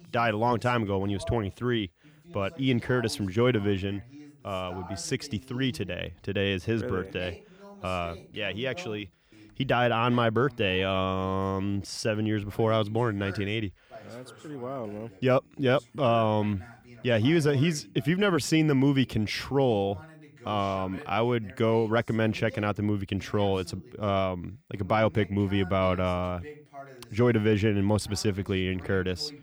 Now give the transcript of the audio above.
died a long time ago when he was 23. But Ian Curtis from Joy Division uh, would be 63 today. Today is his really? birthday. Uh, yeah, he actually he died on my birthday um, seven years before I was born in 1980. Uh, that's pretty wild, man. Yep, yep. Um, yeah, he was. A, he's. If you've never seen the movie Control. Um, I would go recommend checking out the movie Control. It's a um like a biopic movie about uh Joy Division and most specifically in Curtis.